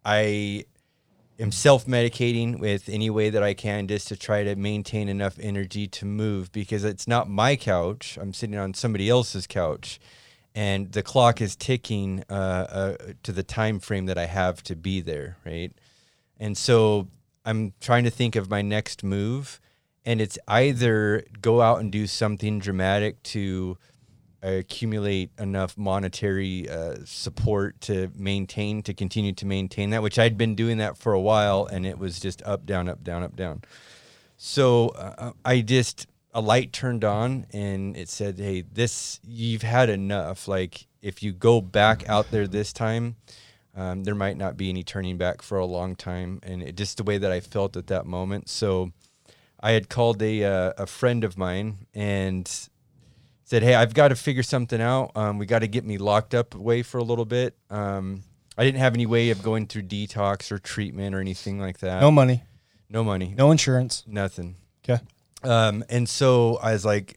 I i'm self-medicating with any way that i can just to try to maintain enough energy to move because it's not my couch i'm sitting on somebody else's couch and the clock is ticking uh, uh, to the time frame that i have to be there right and so i'm trying to think of my next move and it's either go out and do something dramatic to I accumulate enough monetary uh, support to maintain to continue to maintain that which I'd been doing that for a while and it was just up down up down up down so uh, i just a light turned on and it said hey this you've had enough like if you go back out there this time um, there might not be any turning back for a long time and it just the way that i felt at that moment so i had called a uh, a friend of mine and that hey I've got to figure something out. Um, we got to get me locked up away for a little bit. Um, I didn't have any way of going through detox or treatment or anything like that. No money. No money. No insurance. Nothing. Okay. Um and so I was like